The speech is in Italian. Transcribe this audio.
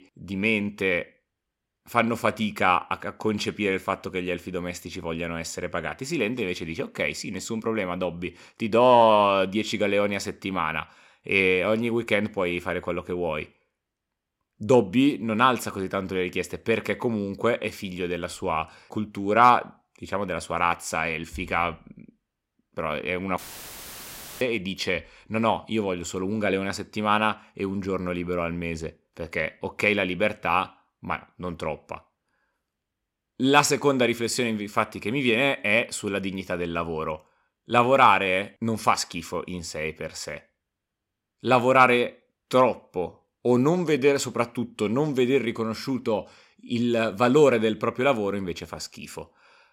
di mente fanno fatica a concepire il fatto che gli elfi domestici vogliano essere pagati. Silente invece dice, ok, sì, nessun problema, Dobby, ti do 10 galeoni a settimana e ogni weekend puoi fare quello che vuoi. Dobby non alza così tanto le richieste, perché comunque è figlio della sua cultura, diciamo della sua razza elfica però è una base e dice no no io voglio solo un galeone a settimana e un giorno libero al mese perché ok la libertà ma non troppa la seconda riflessione infatti che mi viene è sulla dignità del lavoro lavorare non fa schifo in sé per sé lavorare troppo o non vedere soprattutto non vedere riconosciuto il valore del proprio lavoro invece fa schifo